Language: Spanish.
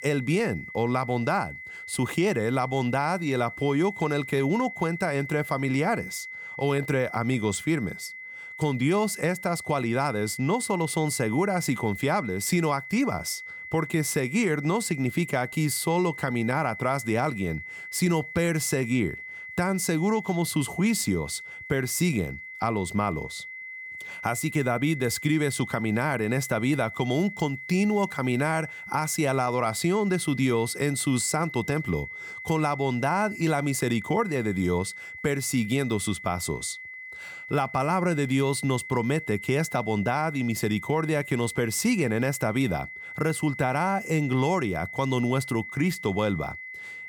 el bien o la bondad, sugiere la bondad y el apoyo con el que uno cuenta entre familiares o entre amigos firmes. Con Dios estas cualidades no solo son seguras y confiables, sino activas, porque seguir no significa aquí solo caminar atrás de alguien, sino perseguir, tan seguro como sus juicios persiguen a los malos. Así que David describe su caminar en esta vida como un continuo caminar hacia la adoración de su Dios en su santo templo, con la bondad y la misericordia de Dios persiguiendo sus pasos. La palabra de Dios nos promete que esta bondad y misericordia que nos persiguen en esta vida resultará en gloria cuando nuestro Cristo vuelva.